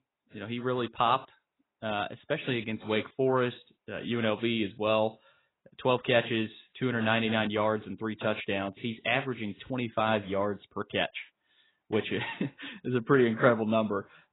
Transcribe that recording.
you know he really popped uh, especially against Wake Forest, uh, UNLV as well. Twelve catches, 299 yards, and three touchdowns. He's averaging 25 yards per catch, which is a pretty incredible number.